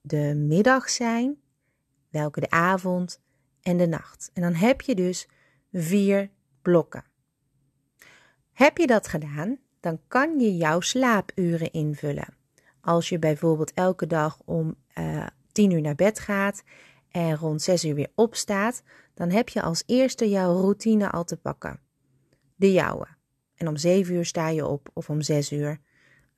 de middag zijn, welke de avond en de nacht. En dan heb je dus vier blokken. Heb je dat gedaan, dan kan je jouw slaapuren invullen. Als je bijvoorbeeld elke dag om uh, tien uur naar bed gaat en rond zes uur weer opstaat, dan heb je als eerste jouw routine al te pakken. De jouwe. En om zeven uur sta je op, of om zes uur. Uh,